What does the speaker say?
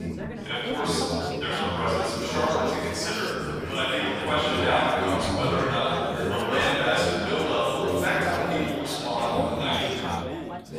and of course there's the presence of charlotte to consider but i think the question now becomes whether or not the lambasted build up will affect how people respond on the night